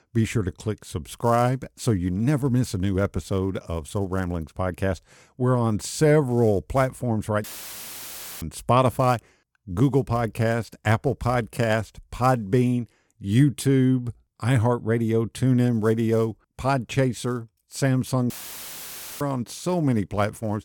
be sure to click subscribe so you never miss a new episode of Soul Ramblings podcast. We're on several platforms right on Spotify, Google Podcast, Apple Podcast, Podbean, YouTube, iHeartRadio, TuneIn Radio, Podchaser, Samsung We're on so many